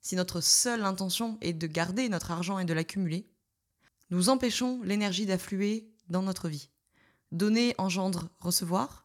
si notre seule intention est de garder notre argent et de l'accumuler, nous empêchons l'énergie d'affluer dans notre vie. Donner engendre recevoir,